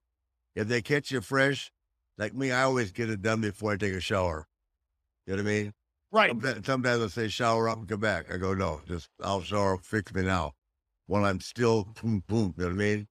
if they catch you fresh, like me, I always get it done before I take a shower. You know what I mean? Right. Sometimes I say shower up and come back. I go, no, just I'll shower, fix me now, while I'm still boom, boom. You know what I